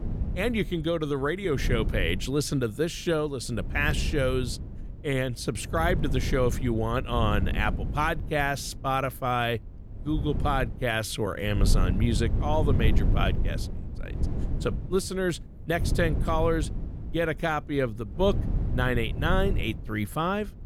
And you can go to the radio show page, listen to this show, listen to past shows, and subscribe to the show if you want on Apple Podcasts, Spotify, Google Podcasts, or Amazon Music, all the major podcasting sites. So, listeners, next 10 callers, get a copy of the book.